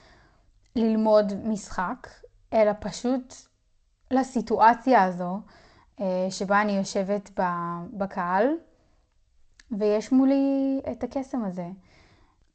משחק, אלא פשוט לסיטואציה הזו שבה אני יושבת ב�- בקהל, ויש מולי את הקסם הזה.